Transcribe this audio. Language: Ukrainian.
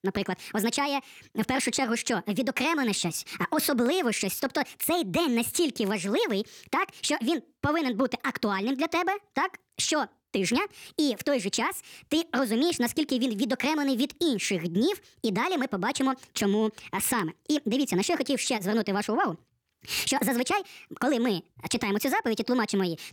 наприклад, означає. В першу чергу, що відокремлене щось, особливо щось. Тобто цей день настільки важливий, так що він повинен бути актуальним для тебе, так що тижня, і в той же час ти розумієш, наскільки він відокремлений від інших днів, і далі ми побачимо чому саме. І дивіться, на що я хотів ще звернути вашу увагу. Що зазвичай, коли ми читаємо цю заповідь і тлумачимо її,